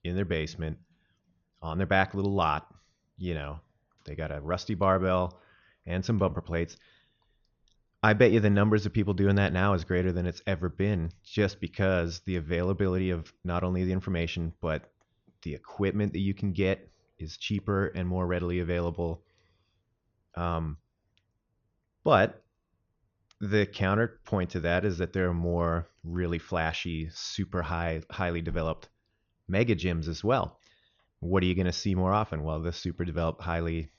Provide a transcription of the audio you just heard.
in their basement, on their back little lot, you know, they got a rusty barbell and some bumper plates. I bet you the numbers of people doing that now is greater than it's ever been just because the availability of not only the information, but the equipment that you can get is cheaper and more readily available. Um. But the counterpoint to that is that there are more really flashy, super high, highly developed mega gyms as well. What are you going to see more often? Well, the super developed, highly